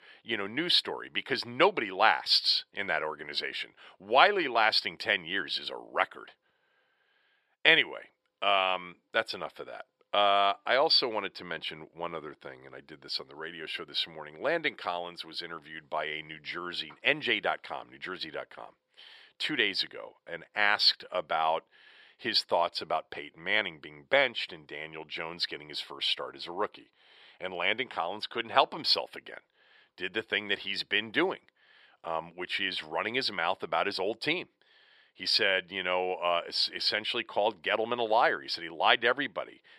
you know, news story because nobody lasts in that organization. Wiley lasting 10 years is a record. Anyway, um that's enough for that. Uh, i also wanted to mention one other thing and i did this on the radio show this morning landon collins was interviewed by a new jersey nj.com new two days ago and asked about his thoughts about peyton manning being benched and daniel jones getting his first start as a rookie and landon collins couldn't help himself again did the thing that he's been doing um, which is running his mouth about his old team he said, you know, uh, essentially called Gettleman a liar. He said he lied to everybody.